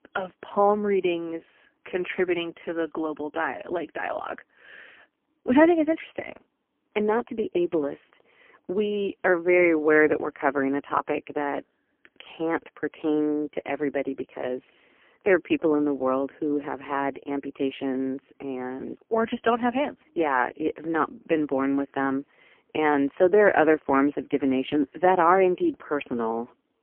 of palm readings contributing to the global di- like dialogue, which I think is interesting, and not to be ableist, we are very aware that we're covering a topic that can't pertain to everybody because there are people in the world who have had amputations and or just don't have hands. Yeah, have not been born with them, and so there are other forms of divination that are indeed personal